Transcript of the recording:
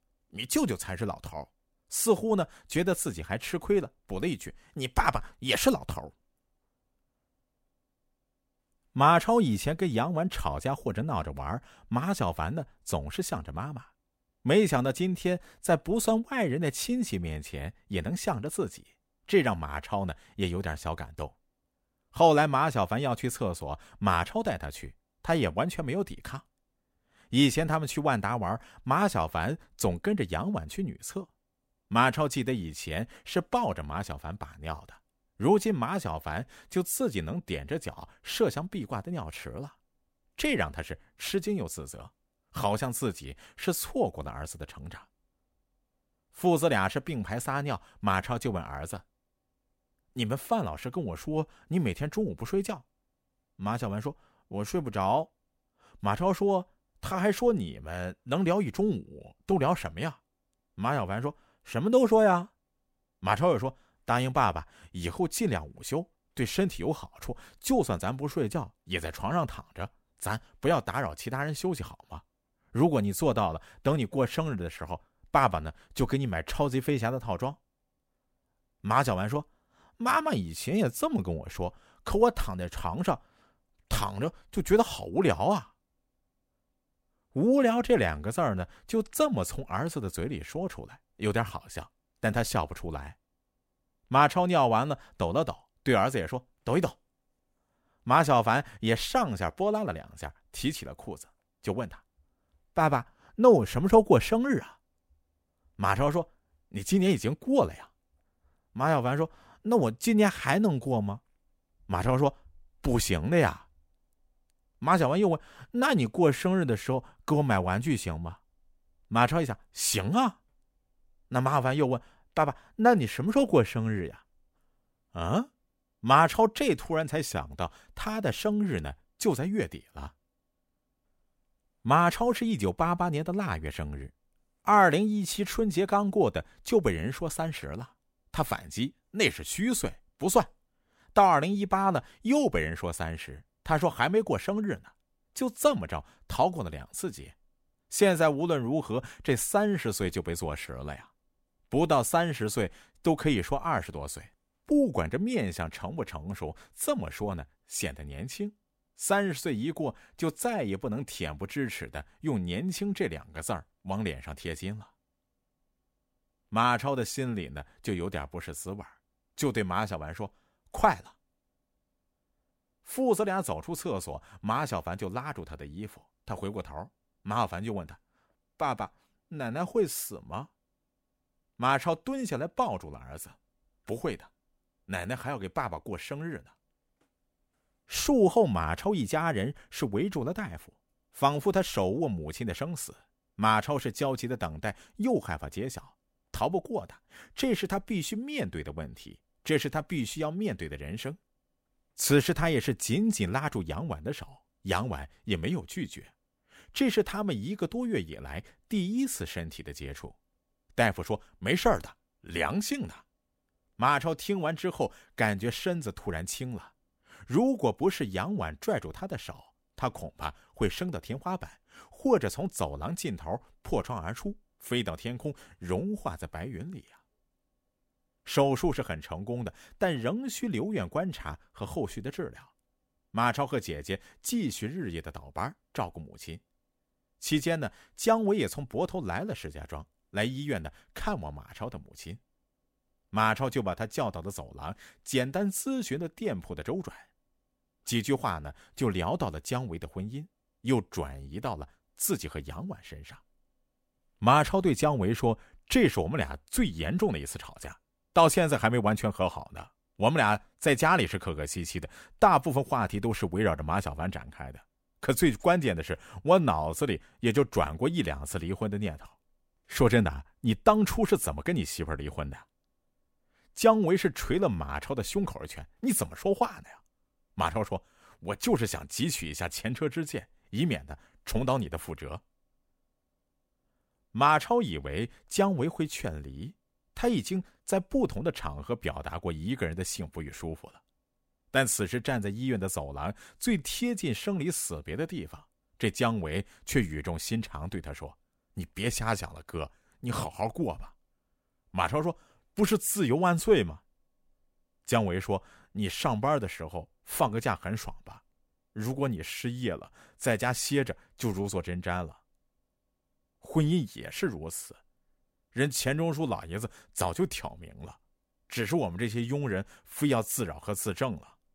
，你舅舅才是老头。似乎呢，觉得自己还吃亏了，补了一句，你爸爸也是老头。马超以前跟杨婉吵架或者闹着玩，马小凡呢总是向着妈妈。没想到今天在不算外人的亲戚面前也能向着自己，这让马超呢也有点小感动。后来马小凡要去厕所，马超带他去，他也完全没有抵抗。以前他们去万达玩，马小凡总跟着杨婉去女厕，马超记得以前是抱着马小凡把尿的。如今马小凡就自己能踮着脚射向壁挂的尿池了，这让他是吃惊又自责，好像自己是错过了儿子的成长。父子俩是并排撒尿，马超就问儿子：“你们范老师跟我说，你每天中午不睡觉。”马小凡说：“我睡不着。”马超说：“他还说你们能聊一中午，都聊什么呀？”马小凡说：“什么都说呀。”马超又说。答应爸爸，以后尽量午休，对身体有好处。就算咱不睡觉，也在床上躺着。咱不要打扰其他人休息，好吗？如果你做到了，等你过生日的时候，爸爸呢就给你买超级飞侠的套装。马小丸说：“妈妈以前也这么跟我说，可我躺在床上躺着就觉得好无聊啊。”无聊这两个字儿呢，就这么从儿子的嘴里说出来，有点好笑，但他笑不出来。马超尿完了，抖了抖，对儿子也说：“抖一抖。”马小凡也上下拨拉了两下，提起了裤子，就问他：“爸爸，那我什么时候过生日啊？”马超说：“你今年已经过了呀。”马小凡说：“那我今年还能过吗？”马超说：“不行的呀。”马小凡又问：“那你过生日的时候给我买玩具行吗？马超一想：“行啊。”那马小凡又问。爸爸，那你什么时候过生日呀？啊，马超这突然才想到，他的生日呢就在月底了。马超是一九八八年的腊月生日，二零一七春节刚过的就被人说三十了，他反击那是虚岁不算，到二零一八呢又被人说三十，他说还没过生日呢，就这么着逃过了两次劫，现在无论如何这三十岁就被坐实了呀。不到三十岁都可以说二十多岁，不管这面相成不成熟，这么说呢显得年轻。三十岁一过，就再也不能恬不知耻的用“年轻”这两个字往脸上贴金了。马超的心里呢就有点不是滋味就对马小凡说：“快了。”父子俩走出厕所，马小凡就拉住他的衣服，他回过头，马小凡就问他：“爸爸、奶奶会死吗？”马超蹲下来抱住了儿子，不会的，奶奶还要给爸爸过生日呢。术后，马超一家人是围住了大夫，仿佛他手握母亲的生死。马超是焦急的等待，又害怕揭晓，逃不过的，这是他必须面对的问题，这是他必须要面对的人生。此时，他也是紧紧拉住杨婉的手，杨婉也没有拒绝。这是他们一个多多月以来第一次身体的接触。大夫说：“没事的，良性的。马超听完之后，感觉身子突然轻了。如果不是杨婉拽住他的手，他恐怕会升到天花板，或者从走廊尽头破窗而出，飞到天空，融化在白云里呀、啊。手术是很成功的，但仍需留院观察和后续的治疗。马超和姐姐继续日夜的倒班照顾母亲。期间呢，姜维也从泊头来了石家庄。来医院呢看望马超的母亲，马超就把他叫到了走廊，简单咨询了店铺的周转，几句话呢就聊到了姜维的婚姻，又转移到了自己和杨婉身上。马超对姜维说：“这是我们俩最严重的一次吵架，到现在还没完全和好呢。我们俩在家里是客客气气的，大部分话题都是围绕着马小凡展开的。可最关键的是，我脑子里也就转过一两次离婚的念头。”说真的你当初是怎么跟你媳妇儿离婚的？姜维是捶了马超的胸口而拳，你怎么说话呢马超说：“我就是想汲取一下前车之鉴，以免的重蹈你的覆辙。”马超以为姜维会劝离，他已经在不同的场合表达过一个人的幸福与舒服了，但此时站在医院的走廊，最贴近生离死别的地方，这姜维却语重心长对他说。你别瞎想了，哥，你好好过吧。马超说：“不是自由万岁吗？”姜维说：“你上班的时候放个假很爽吧？如果你失业了，在家歇着就如坐针毡了。婚姻也是如此，人钱钟书老爷子早就挑明了，只是我们这些庸人非要自扰和自证